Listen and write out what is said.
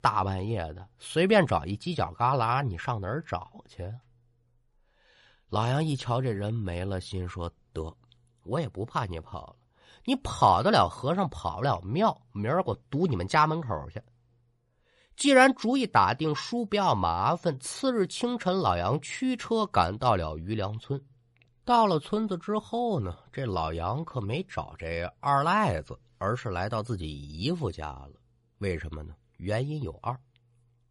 大半夜的，随便找一犄角旮旯，你上哪儿找去？老杨一瞧这人没了心，心说得我也不怕你跑了。你跑得了和尚，跑不了庙。明儿给我堵你们家门口去。既然主意打定，书不要麻烦。次日清晨，老杨驱车赶到了余良村。到了村子之后呢，这老杨可没找这二赖子，而是来到自己姨夫家了。为什么呢？原因有二